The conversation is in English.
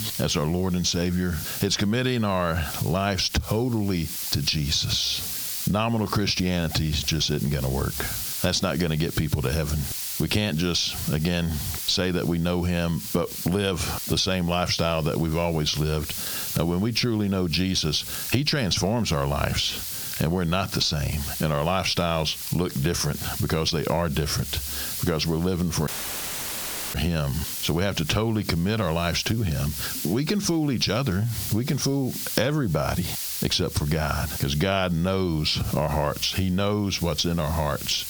as our Lord and Savior. It's committing our lives totally. To Jesus. Nominal Christianity just isn't going to work. That's not going to get people to heaven. We can't just, again, say that we know Him but live the same lifestyle that we've always lived. Now, when we truly know Jesus, He transforms our lives and we're not the same. And our lifestyles look different because they are different, because we're living for Him. So we have to totally commit our lives to Him. We can fool each other, we can fool everybody except for God, because God knows our hearts. He knows what's in our hearts,